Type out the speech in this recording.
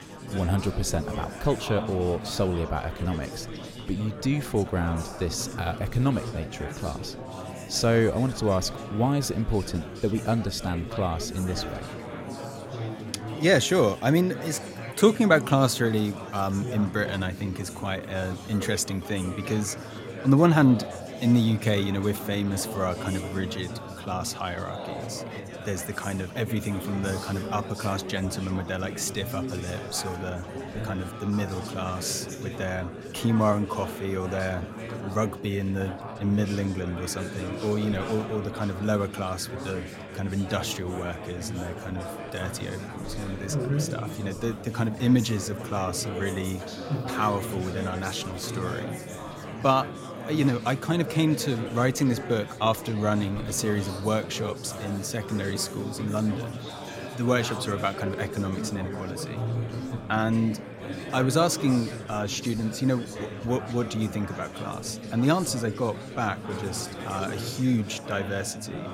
100% about culture or solely about economics, but you do foreground this uh, economic nature of class. So I wanted to ask why is it important that we understand class in this way? Yeah, sure. I mean, it's. Talking about class really um, in Britain, I think, is quite an interesting thing because, on the one hand, in the UK, you know, we're famous for our kind of rigid class hierarchies. There's the kind of everything from the kind of upper class gentlemen with their like stiff upper lips, or the the kind of the middle class with their quinoa and coffee, or their rugby in the in middle England or something, or, you know, or, or the kind of lower class with the Kind of industrial workers and their kind of dirty overalls and all of this kind of stuff. You know, the, the kind of images of class are really powerful within our national story. But, you know, I kind of came to writing this book after running a series of workshops in secondary schools in London. The workshops are about kind of economics and inequality. And I was asking uh, students, you know, wh- wh- what do you think about class? And the answers I got back were just uh, a huge diversity